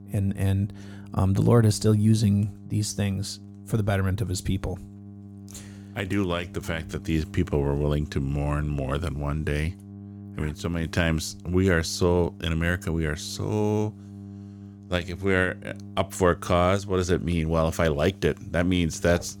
and and um the lord is still using these things for the betterment of his people I do like the fact that these people were willing to mourn more than one day I mean so many times we are so in America we are so like if we are up for a cause what does it mean well if i liked it that means that's